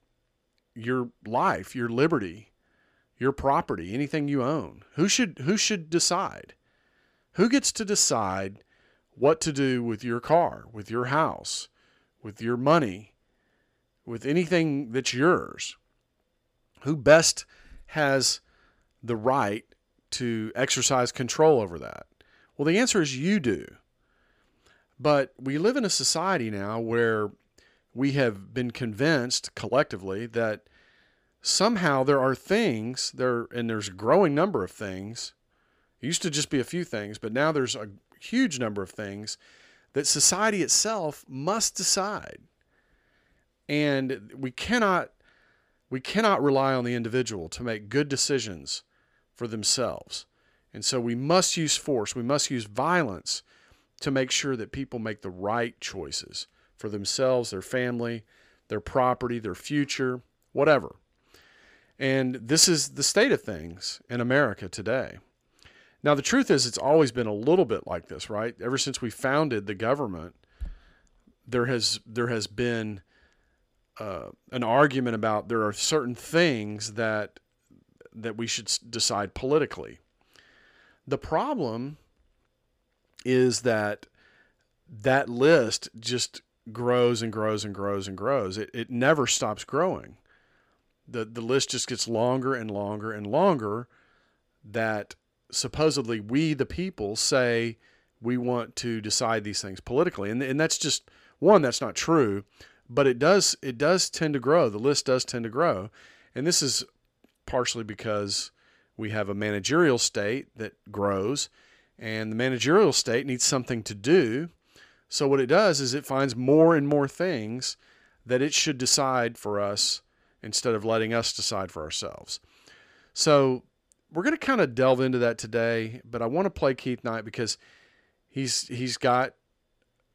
your life, your liberty, your property, anything you own. Who should who should decide? Who gets to decide what to do with your car, with your house, with your money? With anything that's yours, who best has the right to exercise control over that? Well the answer is you do. But we live in a society now where we have been convinced collectively that somehow there are things there and there's a growing number of things. It used to just be a few things, but now there's a huge number of things that society itself must decide. And we cannot, we cannot rely on the individual to make good decisions for themselves. And so we must use force. We must use violence to make sure that people make the right choices for themselves, their family, their property, their future, whatever. And this is the state of things in America today. Now, the truth is it's always been a little bit like this, right? Ever since we founded the government, there has, there has been, uh, an argument about there are certain things that that we should decide politically. The problem is that that list just grows and grows and grows and grows. It, it never stops growing. The, the list just gets longer and longer and longer that supposedly we the people say we want to decide these things politically and, and that's just one, that's not true but it does it does tend to grow the list does tend to grow and this is partially because we have a managerial state that grows and the managerial state needs something to do so what it does is it finds more and more things that it should decide for us instead of letting us decide for ourselves so we're going to kind of delve into that today but I want to play Keith Knight because he's he's got